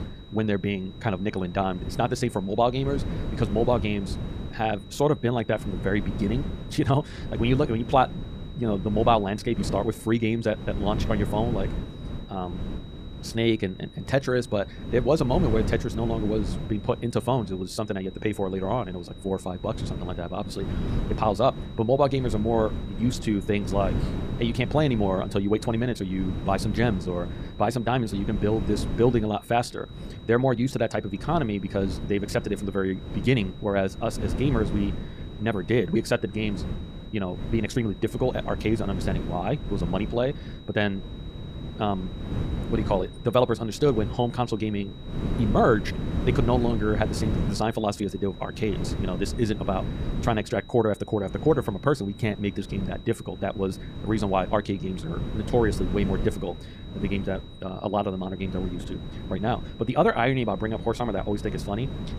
when they're being kind of nickel and dimed it's not the same for mobile gamers because mobile games have sort of been like that from the very beginning you know like when you look when you plot you know the mobile landscape you start with free games that that launched on your phone like um snake and and, and tetris but there was a moment where tetris no longer was being put into phones it was something that you had to pay for later on and it was like four or five bucks or something like that but obviously it piles up but mobile gamers are more used to things like hey you can't play anymore until you wait 20 minutes or you buy some gems or buy some diamonds so you can build this building a lot faster they're more used to that type of economy because they've accepted it from the very beginning whereas us as gamers we never did we accepted games you know being extremely difficult at arcades on understanding why it was a money play but then um, what do you call it developers understood when home console gaming emerged they could no longer have the same design philosophy as they did with arcades you know this isn't about trying to extract quarter after quarter after quarter from a person we can't make this game that difficult that was the reason why arcade games are notoriously way more difficult than the games that uh, a lot of the modern games that we're used to right now but the other irony about bringing up horse armor that I always think is funny